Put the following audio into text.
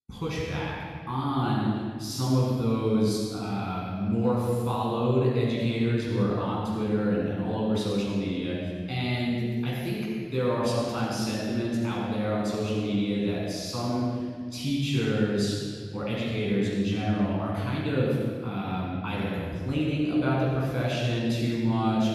pushback on some of those uh, more followed educators who are on Twitter and, and all over social media. And I think there are sometimes sentiments out there on social media that some teachers. Or educators in general are kind of um, either complaining about the profession too much